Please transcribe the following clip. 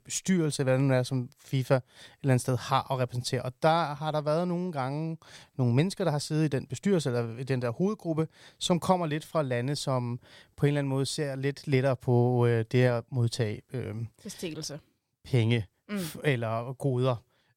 bestyrelse, hvad det er, som FIFA eller andet sted har at repræsentere. Og der har der været nogle gange nogle mennesker, der har siddet i den bestyrelse eller i den der hovedgruppe, som kommer lidt fra lande, som på en eller anden måde ser lidt lettere på øh, det at modtage. Øh, penge. Mm. F- eller goder. Øh,